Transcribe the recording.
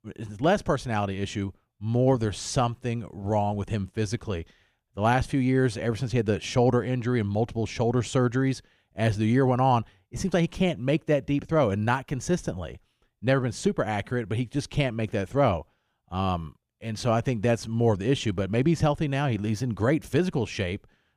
it's less personality issue more there's something wrong with him physically the last few years ever since he had the shoulder injury and multiple shoulder surgeries as the year went on it seems like he can't make that deep throw and not consistently never been super accurate but he just can't make that throw um, and so i think that's more of the issue but maybe he's healthy now he's in great physical shape